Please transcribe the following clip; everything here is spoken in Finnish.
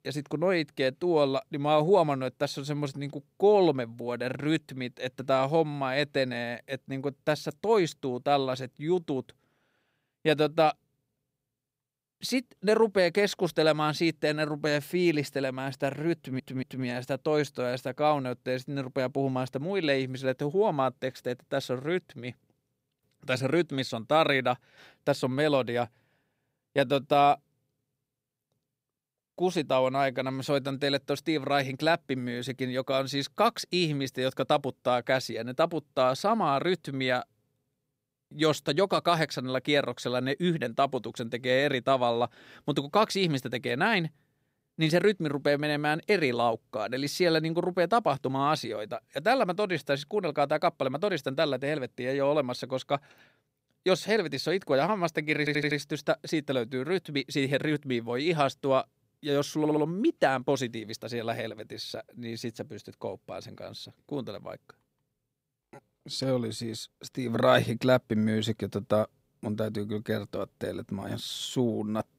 Ja sitten kun noi itkee tuolla, niin mä oon huomannut, että tässä on semmoiset niinku kolmen vuoden rytmit, että tämä homma etenee, että niinku tässä toistuu tällaiset jutut. Ja tota, sitten ne rupeaa keskustelemaan siitä ja ne rupeaa fiilistelemään sitä rytmiä ja sitä toistoa ja sitä kauneutta. Ja sitten ne rupeaa puhumaan sitä muille ihmisille, että huomaatte, että tässä on rytmi. Tässä rytmissä on tarina, tässä on melodia. Ja tota kusitauon aikana mä soitan teille tuon Steve Raihin kläppimyysikin, joka on siis kaksi ihmistä, jotka taputtaa käsiä. Ne taputtaa samaa rytmiä, josta joka kahdeksannella kierroksella ne yhden taputuksen tekee eri tavalla. Mutta kun kaksi ihmistä tekee näin, niin se rytmi rupeaa menemään eri laukkaan. Eli siellä niinku rupeaa tapahtumaan asioita. Ja tällä mä todistan, siis kuunnelkaa tämä kappale, mä todistan tällä, että helvettiä ei ole olemassa, koska... Jos helvetissä on itkua ja hammasten kiristystä, siitä löytyy rytmi, siihen rytmiin voi ihastua. Ja jos sulla on mitään positiivista siellä helvetissä, niin sit sä pystyt kouppaan sen kanssa. Kuuntele vaikka. Se oli siis Steve Reichin Clappin music. ja tota, mun täytyy kyllä kertoa teille, että mä oon ihan